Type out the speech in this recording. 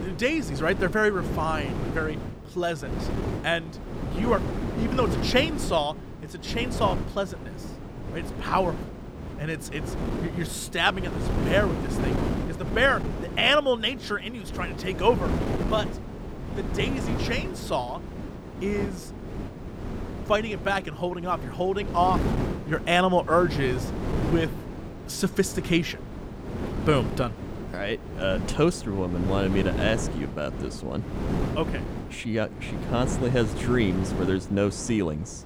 daisies right they're very refined and very pleasant and you are even though it's a chainsaw it's a chainsaw of pleasantness right it's powerful and it's it's you're stabbing at this bear with this thing because the bear the animal nature in you is trying to take over but the daisy chainsaw is fighting it back and holding it off you're holding off your animal urges with sophistication boom done all right. A uh, toaster woman wanted me to ask you about this one. Okay. She uh, she constantly has dreams where there's no ceilings